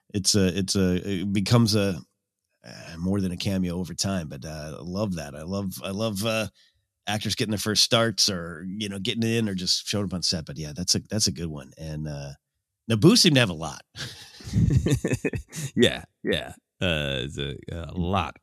it's a uh, it's a uh, it becomes a uh, more than a cameo over time but uh, i love that i love i love uh Actors getting their first starts, or you know, getting in, or just showed up on set. But yeah, that's a that's a good one. And uh, Naboo seemed to have a lot. yeah, yeah, uh, it's a, a lot